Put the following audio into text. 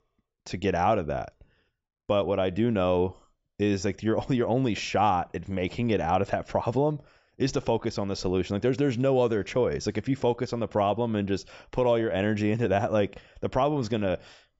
to get out of that but what i do know is like you're your only shot at making it out of that problem is to focus on the solution. Like there's, there's no other choice. Like if you focus on the problem and just put all your energy into that, like the problem is gonna